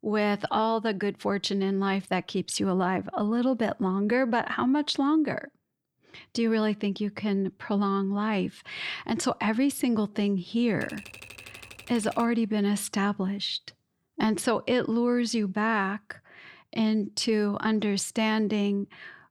with all the good fortune in life that keeps you alive a little bit longer, but how much longer do you really think you can prolong life? And so, every single thing here has already been established. And so, it lures you back into understanding